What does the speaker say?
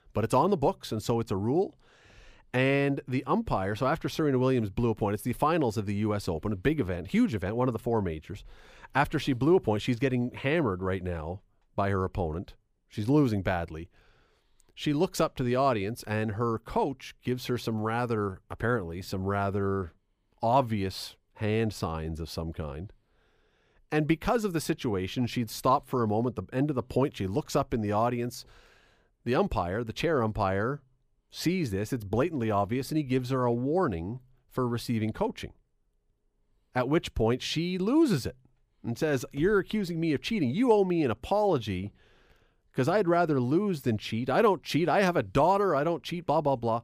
but it's on the books, and so it's a rule. And the umpire, so after Serena Williams blew a point, it's the finals of the U.S. Open, a big event, huge event, one of the four majors. After she blew a point, she's getting hammered right now by her opponent. She's losing badly. She looks up to the audience, and her coach gives her some rather, apparently, some rather obvious hand signs of some kind. And because of the situation, she'd stop for a moment. The end of the point, she looks up in the audience. The umpire, the chair umpire, sees this. It's blatantly obvious, and he gives her a warning for receiving coaching. At which point, she loses it and says, You're accusing me of cheating. You owe me an apology because I'd rather lose than cheat. I don't cheat. I have a daughter. I don't cheat, blah, blah, blah. Uh,